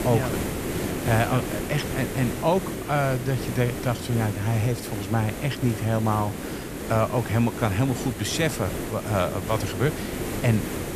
oogde. Ja. Ja. Uh, uh, echt. En, en ook uh, dat je dacht van ja, hij heeft volgens mij echt niet helemaal uh, ook helemaal kan helemaal goed beseffen uh, wat er gebeurt. En